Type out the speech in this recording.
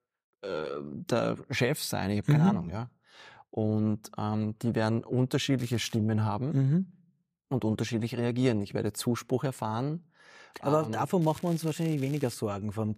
Der Chef sein, ich habe keine mhm. Ahnung, ja. Und ähm, die werden unterschiedliche Stimmen haben mhm. und unterschiedlich reagieren. Ich werde Zuspruch erfahren. Aber ähm, davon machen wir uns wahrscheinlich weniger Sorgen vom